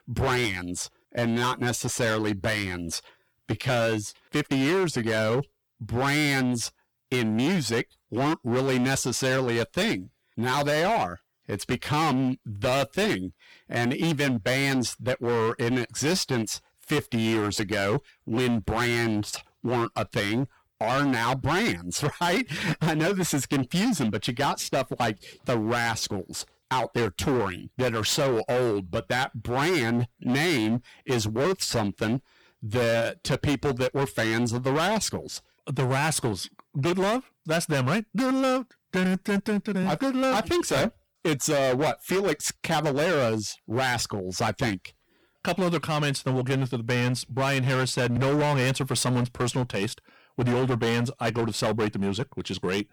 brands and not necessarily bands. Because 50 years ago, brands in music weren't really necessarily a thing. Now they are, it's become the thing. And even bands that were in existence 50 years ago when brands weren't a thing are now brands, right? I know this is confusing, but you got stuff like The Rascals out there touring that are so old, but that brand name is worth something that, to people that were fans of The Rascals. The Rascals. Good love? That's them, right? Good love. I, th- Good love. I think so. Yeah. It's uh, what? Felix Cavalera's Rascals, I think. A couple other comments and then we'll get into the bands. Brian Harris said, no wrong answer for someone's personal taste. With the older bands, I go to celebrate the music, which is great.